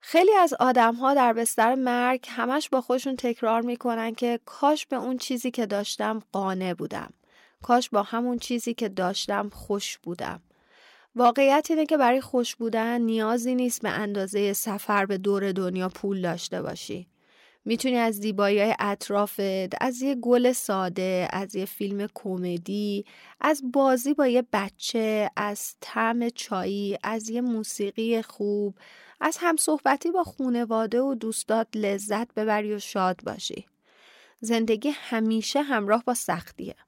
خیلی از آدم ها در بستر مرگ همش با خودشون تکرار میکنن که کاش به اون چیزی که داشتم قانع بودم. کاش با همون چیزی که داشتم خوش بودم. واقعیت اینه که برای خوش بودن نیازی نیست به اندازه سفر به دور دنیا پول داشته باشی. میتونی از دیبایی های اطرافت، از یه گل ساده، از یه فیلم کمدی، از بازی با یه بچه، از تعم چایی، از یه موسیقی خوب، از همصحبتی با خونواده و دوستات لذت ببری و شاد باشی. زندگی همیشه همراه با سختیه